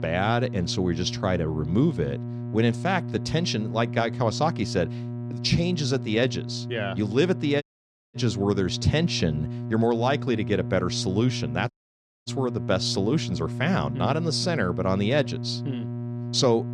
bad and so we just try to remove it when in fact the tension like guy kawasaki said changes at the edges yeah you live at the edges where there's tension you're more likely to get a better solution that's where the best solutions are found mm. not in the center but on the edges mm. So